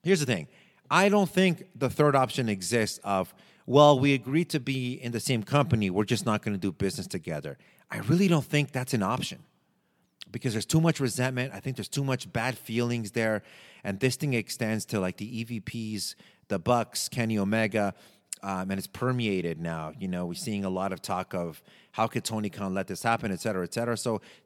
Here's the thing I don't think the third option exists of, well, we agreed to be in the same company, we're just not going to do business together. I really don't think that's an option because there's too much resentment. I think there's too much bad feelings there. And this thing extends to like the EVPs, the Bucks, Kenny Omega, um, and it's permeated now. You know, we're seeing a lot of talk of how could Tony Khan let this happen, et cetera, et cetera. So